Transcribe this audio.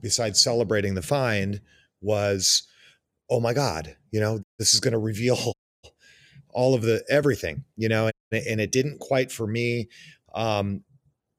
Besides celebrating the find, was, oh my God, you know, this is gonna reveal all of the everything, you know, and it, and it didn't quite for me. Um,